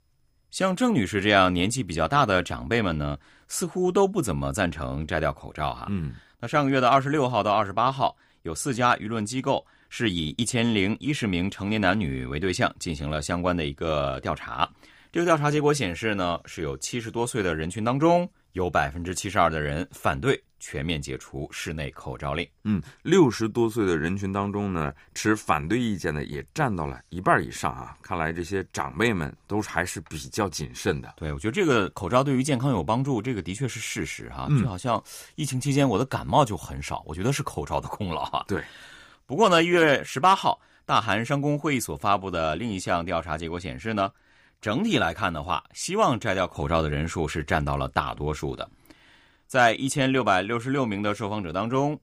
像郑女士这样年纪比较大的长辈们呢，似乎都不怎么赞成摘掉口罩哈，嗯，那上个月的二十六号到二十八号，有四家舆论机构。是以一千零一十名成年男女为对象进行了相关的一个调查。这个调查结果显示呢，是有七十多岁的人群当中，有百分之七十二的人反对全面解除室内口罩令。嗯，六十多岁的人群当中呢，持反对意见的也占到了一半以上啊。看来这些长辈们都还是比较谨慎的。对，我觉得这个口罩对于健康有帮助，这个的确是事实哈、啊，就好像疫情期间我的感冒就很少，我觉得是口罩的功劳啊。嗯、对。不过呢，一月十八号，大韩商工会议所发布的另一项调查结果显示呢，整体来看的话，希望摘掉口罩的人数是占到了大多数的。在一千六百六十六名的受访者当中